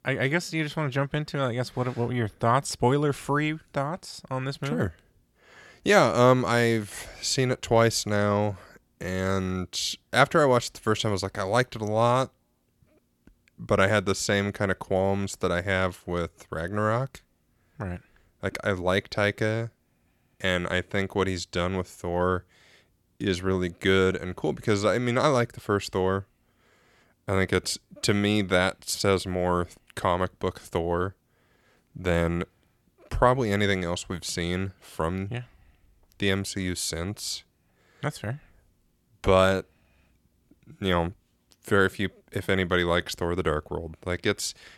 I, I guess you just want to jump into, uh, I guess, what, what were your thoughts, spoiler-free thoughts on this movie? Sure. Yeah, um, I've seen it twice now, and after I watched it the first time, I was like, I liked it a lot. But I had the same kind of qualms that I have with Ragnarok. Right. Like, I like Taika, and I think what he's done with Thor is really good and cool because, I mean, I like the first Thor. I think it's, to me, that says more comic book Thor than probably anything else we've seen from yeah. the MCU since. That's fair. But, you know very few if anybody likes Thor the dark world like it's